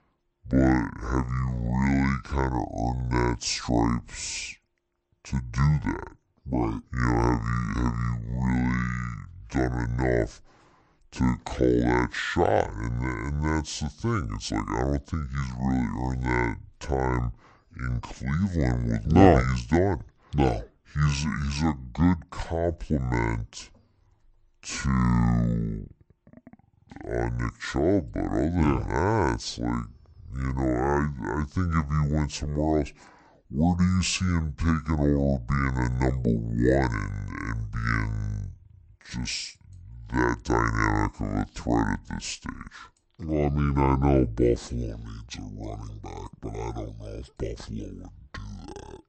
but have you really kind of earned that stripes to do that right you know have you have you really done enough to call that shot, and th- and that's the thing. It's like I don't think he's really earned that time in Cleveland with no. what he's done. No, he's he's a good complement to uh, Nick Chubb, but other yeah. than that, it's like you know. I, I think if he went somewhere else, where do you see him taking over being a number one and and being just that dynamic of a threat at this stage? Well, I mean, I know Buffalo needs a running back, but I don't know if Buffalo would do that.